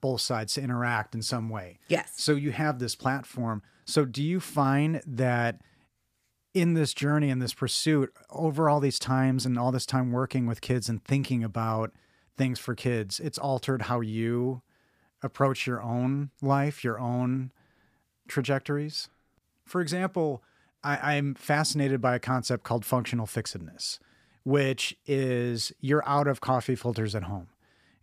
both sides to interact in some way. Yes. So you have this platform. So do you find that in this journey, in this pursuit, over all these times and all this time working with kids and thinking about things for kids, it's altered how you Approach your own life, your own trajectories. For example, I, I'm fascinated by a concept called functional fixedness, which is you're out of coffee filters at home